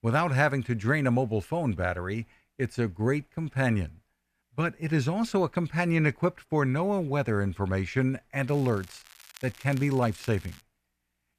without having to drain a mobile phone battery, it's a great companion. But it is also a companion equipped for NOAA weather information and alerts that can be life saving.